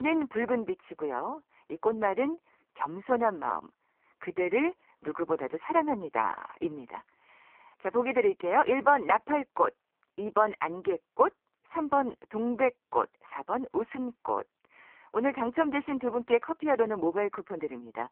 붉은 빛이고요. 이 꽃말은 겸손한 마음. 그대를 누구보다도 사랑합니다입니다. 자, 보기 드릴게요. 1번 나팔꽃, 2번 안개꽃, 3번 동백꽃, 4번 웃음꽃. 오늘 당첨되신 두 분께 커피 하도는 모바일 쿠폰 드립니다.